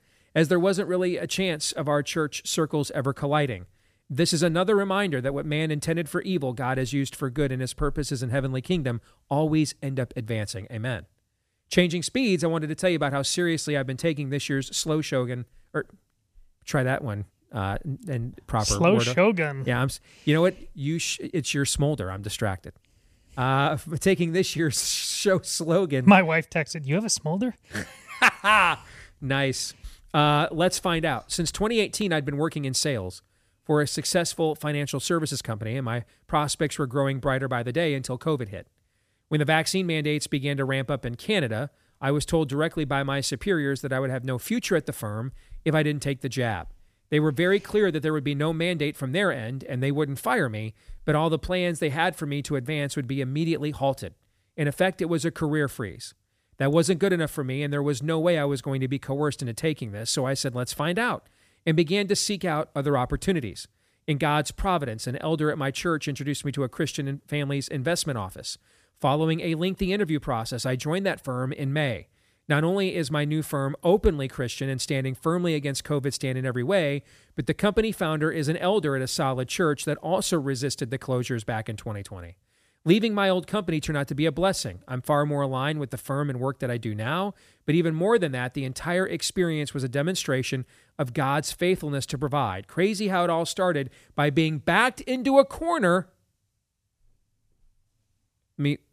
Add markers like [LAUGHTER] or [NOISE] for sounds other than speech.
as there wasn't really a chance of our church circles ever colliding. This is another reminder that what man intended for evil, God has used for good in His purposes in heavenly kingdom. Always end up advancing. Amen. Changing speeds. I wanted to tell you about how seriously I've been taking this year's slow shogun. Or try that one and uh, proper slow word of, shogun. Yeah, I'm, you know what? You sh- it's your smolder. I'm distracted. Uh, taking this year's show slogan. My wife texted. You have a smolder. [LAUGHS] nice. Uh, let's find out. Since 2018, I'd been working in sales. For a successful financial services company, and my prospects were growing brighter by the day until COVID hit. When the vaccine mandates began to ramp up in Canada, I was told directly by my superiors that I would have no future at the firm if I didn't take the jab. They were very clear that there would be no mandate from their end, and they wouldn't fire me, but all the plans they had for me to advance would be immediately halted. In effect, it was a career freeze. That wasn't good enough for me, and there was no way I was going to be coerced into taking this, so I said, let's find out and began to seek out other opportunities. In God's providence, an elder at my church introduced me to a Christian family's investment office. Following a lengthy interview process, I joined that firm in May. Not only is my new firm openly Christian and standing firmly against COVID stand in every way, but the company founder is an elder at a solid church that also resisted the closures back in 2020. Leaving my old company turned out to be a blessing. I'm far more aligned with the firm and work that I do now. But even more than that, the entire experience was a demonstration of God's faithfulness to provide. Crazy how it all started by being backed into a corner. Let